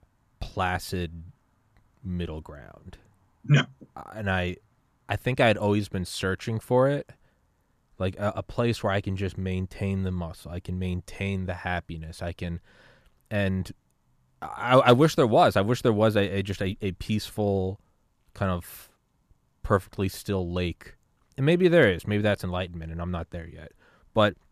placid middle ground. No, and i I think I had always been searching for it, like a, a place where I can just maintain the muscle, I can maintain the happiness, I can and I, I wish there was i wish there was a, a just a, a peaceful kind of perfectly still lake and maybe there is maybe that's enlightenment and i'm not there yet but